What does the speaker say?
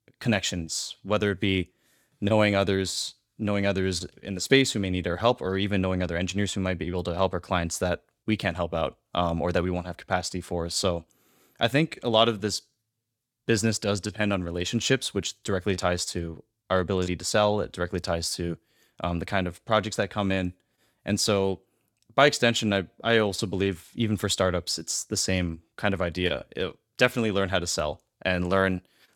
connections, whether it be knowing others, knowing others in the space who may need our help, or even knowing other engineers who might be able to help our clients that we can't help out um, or that we won't have capacity for. So, I think a lot of this business does depend on relationships, which directly ties to. Our ability to sell it directly ties to um, the kind of projects that come in, and so by extension, I, I also believe even for startups, it's the same kind of idea. It, definitely learn how to sell and learn